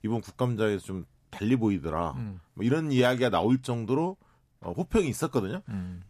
이번 국감장에서 좀 달리 보이더라. 음. 뭐, 이런 이야기가 나올 정도로, 호평이 있었거든요.